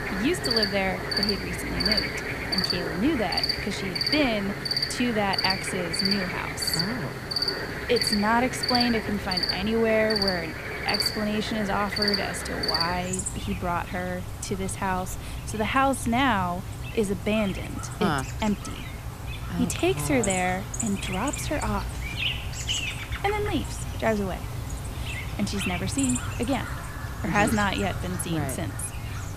He used to live there, but he had recently moved, and Kayla knew that because she had been to that ex's new house. Oh. It's not explained, I can't find anywhere where an explanation is offered as to why he brought her to this house. So the house now is abandoned. Huh. It's empty. Oh, he takes God. her there and drops her off. And then leaves, drives away. And she's never seen again. Or has not yet been seen right. since.